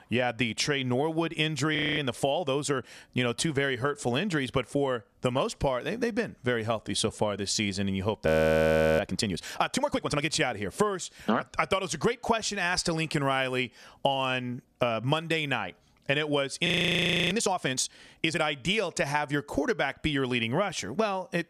yeah the trey norwood injury in the fall those are you know two very hurtful injuries but for the most part they, they've been very healthy so far this season and you hope that continues uh, two more quick ones and i'll get you out of here first All right. I, I thought it was a great question asked to lincoln riley on uh, monday night and it was in this offense is it ideal to have your quarterback be your leading rusher well it,